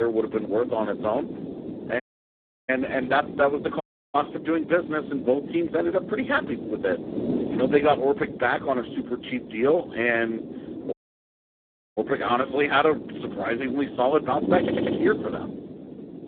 would have been worth on its own and and that's that was the cost of doing business and both teams ended up pretty happy with it you know they got orpic back on a super cheap deal and orpic honestly had a surprisingly solid bounce back year for them